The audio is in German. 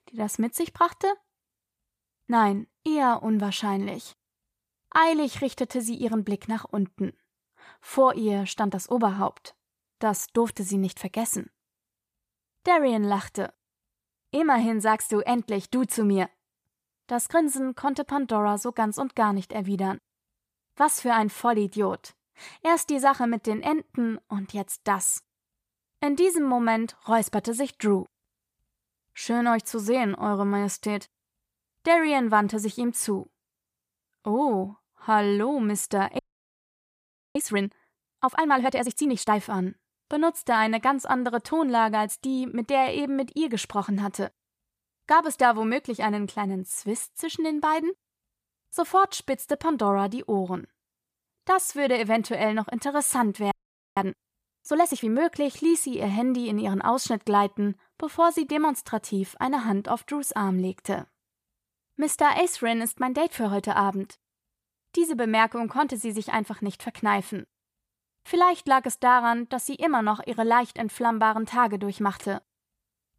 die das mit sich brachte? Nein, eher unwahrscheinlich. Eilig richtete sie ihren Blick nach unten. Vor ihr stand das Oberhaupt. Das durfte sie nicht vergessen. Darian lachte. Immerhin sagst du endlich du zu mir. Das Grinsen konnte Pandora so ganz und gar nicht erwidern. Was für ein Vollidiot. Erst die Sache mit den Enten und jetzt das. In diesem Moment räusperte sich Drew. Schön euch zu sehen, eure Majestät. Darien wandte sich ihm zu. Oh, hallo, Mr. Ace Auf einmal hörte er sich ziemlich steif an. Benutzte eine ganz andere Tonlage als die, mit der er eben mit ihr gesprochen hatte. Gab es da womöglich einen kleinen Zwist zwischen den beiden? Sofort spitzte Pandora die Ohren. Das würde eventuell noch interessant werden. So lässig wie möglich ließ sie ihr Handy in ihren Ausschnitt gleiten, bevor sie demonstrativ eine Hand auf Drews Arm legte. Mr. Acerin ist mein Date für heute Abend. Diese Bemerkung konnte sie sich einfach nicht verkneifen. Vielleicht lag es daran, dass sie immer noch ihre leicht entflammbaren Tage durchmachte.